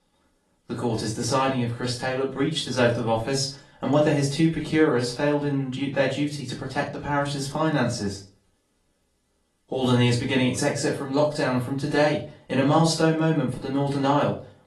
The court is deciding if Chris Taylor breached his oath of office and whether his two procurers failed in du- their duty to protect the parish's finances. Alderney is beginning its exit from lockdown from today in a milestone moment for the Northern Isle,